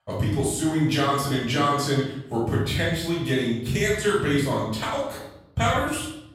of people suing johnson & johnson for potentially getting cancer based on talc powders.